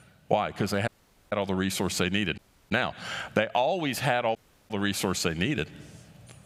Why? Because they had all the resources they needed. Now, they always had all the resource they needed.